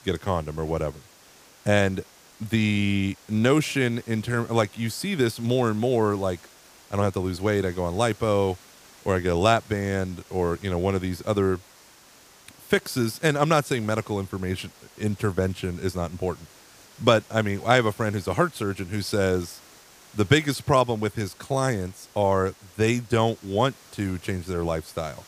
get a condom or whatever and the notion in terms like you see this more and more like i don't have to lose weight i go on lipo or i get a lap band or you know one of these other fixes and i'm not saying medical information intervention is not important but i mean i have a friend who's a heart surgeon who says the biggest problem with his clients are they don't want to change their lifestyle,